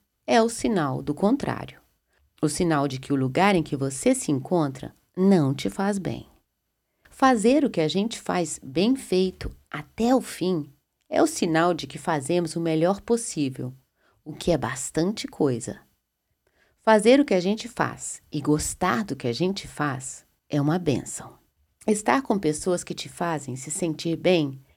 é o sinal do contrário. O sinal de que o lugar em que você se encontra não te faz bem. Fazer o que a gente faz bem feito até o fim é o sinal de que fazemos o melhor possível, o que é bastante coisa. Fazer o que a gente faz e gostar do que a gente faz é uma bênção. Estar com pessoas que te fazem se sentir bem